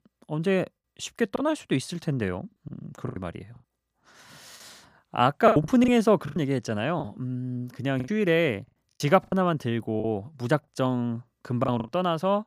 언제 쉽게 떠날 수도 있을 텐데요. 음, 그러게 말이에요. 아까 오프닝에서 그런 얘기 했잖아요. 음 그냥 휴일에 지갑 하나만 들고 무작정 금방으로 떠나서